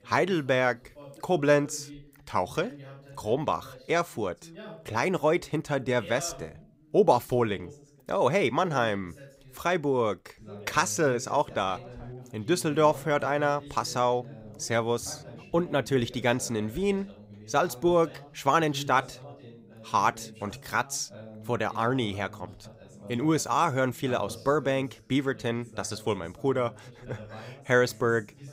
Heidelberg, Koblenz. Tauche? Krombach, Erfurt, Kleinreuth hinter der Weste, Oberfohling. Oh, hey, Mannheim, Freiburg, Kassel ist auch da. In Düsseldorf hört einer, Passau, Servus. Und natürlich die ganzen in Wien, Salzburg, Schwanenstadt, Hart und Graz, wo der Arni herkommt. In USA hören viele aus Burbank, Beaverton, das ist wohl mein Bruder, Harrisburg,